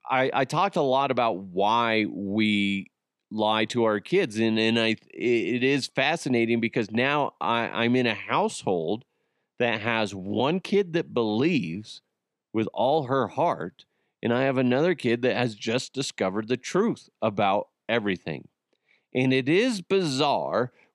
I, I talked a lot about why we lie to our kids. And, and I, it is fascinating because now I, I'm in a household that has one kid that believes with all her heart. And I have another kid that has just discovered the truth about everything and it is bizarre